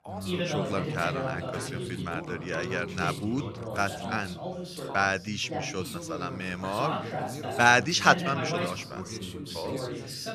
شغلم که الان عکاسی و اگر نبود قطعا بعدیش میشد مثلا معمار بعدیش حتما میشد آشپز خب